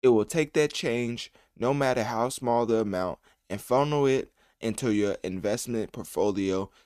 it will take that change no matter how small the amount and funnel it into your investment portfolio